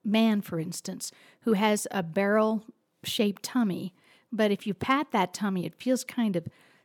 man, for instance, who has a barrel shaped tummy, but if you pat that tummy, it feels kind of